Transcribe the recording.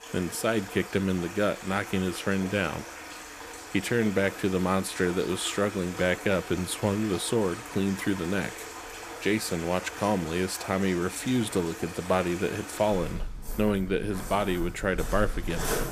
Then side kicked him in the gut, knocking his friend down. He turned back to the monster that was struggling back up and swung the sword clean through the neck. Jason watched calmly as Tommy refused to look at the body that had fallen, knowing that his body would try to barf again.